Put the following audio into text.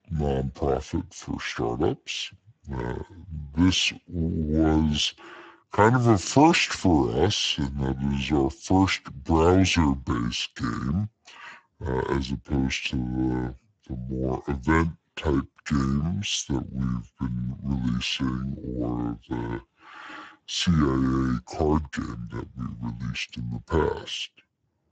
Nonprofit for startups. Uh, this was kind of a first for us, and that is our first browser based game uh, as opposed to the, the more event type games that we've been releasing or the CIA card game that we released in the past.